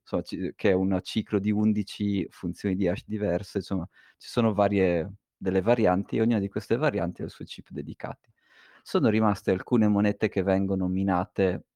c- che è un ciclo di 11 funzioni di hash diverse, insomma ci sono varie delle varianti e ognuna di queste varianti ha il suo chip dedicato. Sono rimaste alcune monete che vengono minate